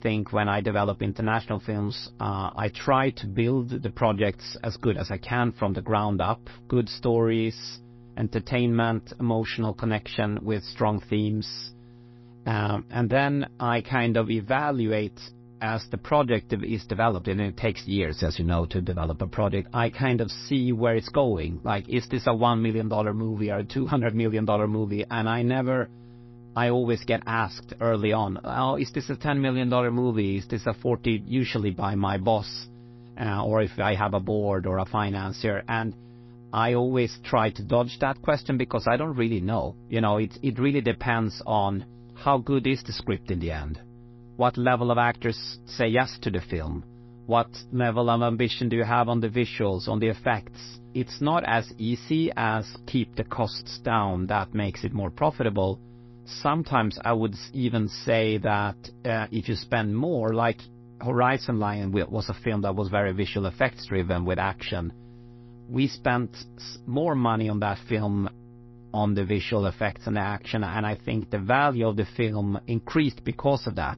when i develop international films uh, i try to build the projects as good as i can from the ground up good stories entertainment emotional connection with strong themes um, and then i kind of evaluate as the project is developed, and it takes years, as you know, to develop a project, I kind of see where it's going. Like, is this a $1 million movie or a $200 million movie? And I never, I always get asked early on, oh, is this a $10 million movie? Is this a 40, usually by my boss? Uh, or if I have a board or a financier? And I always try to dodge that question because I don't really know. You know, it, it really depends on how good is the script in the end. What level of actors say yes to the film? What level of ambition do you have on the visuals, on the effects? It's not as easy as keep the costs down that makes it more profitable. Sometimes I would even say that uh, if you spend more, like Horizon Lion was a film that was very visual effects driven with action, we spent more money on that film on the visual effects and the action and I think the value of the film increased because of